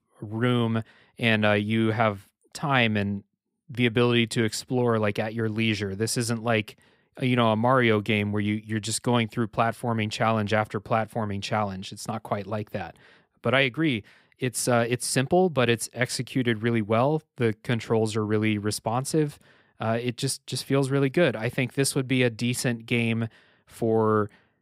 room and uh, you have time and the ability to explore like at your leisure. This isn't like. You know, a Mario game where you you're just going through platforming challenge after platforming challenge. It's not quite like that, but I agree. It's uh, it's simple, but it's executed really well. The controls are really responsive. Uh, it just just feels really good. I think this would be a decent game for